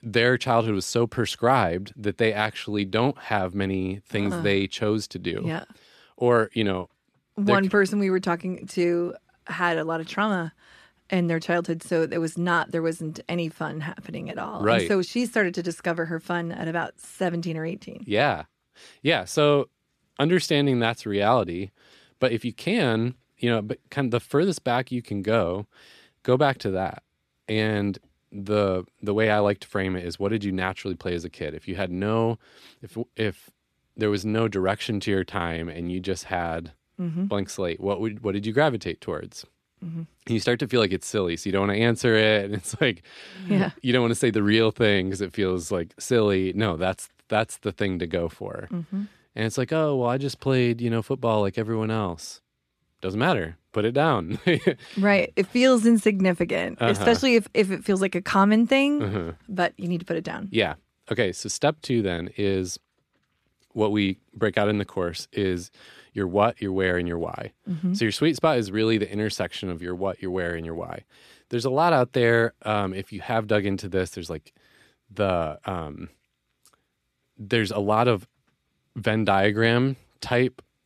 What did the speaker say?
their childhood was so prescribed that they actually don't have many things uh, they chose to do. Yeah. Or, you know, one there... person we were talking to had a lot of trauma in their childhood so there was not there wasn't any fun happening at all. Right. And so she started to discover her fun at about 17 or 18. Yeah. Yeah, so understanding that's reality, but if you can, you know, but kind of the furthest back you can go, go back to that and the the way i like to frame it is what did you naturally play as a kid if you had no if if there was no direction to your time and you just had mm-hmm. blank slate what would what did you gravitate towards mm-hmm. and you start to feel like it's silly so you don't want to answer it and it's like yeah. you don't want to say the real things it feels like silly no that's that's the thing to go for mm-hmm. and it's like oh well i just played you know football like everyone else doesn't matter put it down right it feels insignificant uh-huh. especially if, if it feels like a common thing uh-huh. but you need to put it down yeah okay so step two then is what we break out in the course is your what your where and your why mm-hmm. so your sweet spot is really the intersection of your what your where and your why there's a lot out there um, if you have dug into this there's like the um, there's a lot of venn diagram type